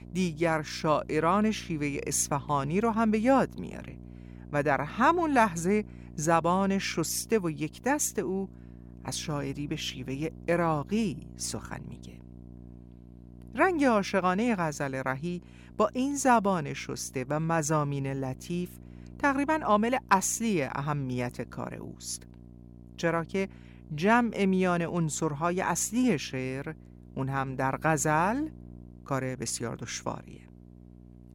دیگر شاعران شیوه اصفهانی رو هم به یاد میاره و در همون لحظه زبان شسته و یک دست او از شاعری به شیوه عراقی سخن میگه رنگ عاشقانه غزل رهی با این زبان شسته و مزامین لطیف تقریبا عامل اصلی اهمیت کار اوست چرا که جمع میان عنصرهای اصلی شعر اون هم در غزل کار بسیار دشواریه